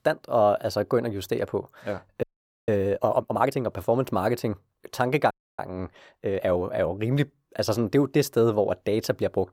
at altså, gå ind og justere på. Ja. Øh, og, og, og marketing og performance marketing, tankegangen øh, er, jo, er jo rimelig... Altså, sådan, det er jo det sted, hvor data bliver